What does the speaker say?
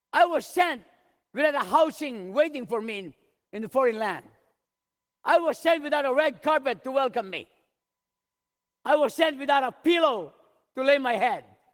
I was sent without a housing waiting for me in, in the foreign land. I was sent without a red carpet to welcome me. I was sent without a pillow to lay my head.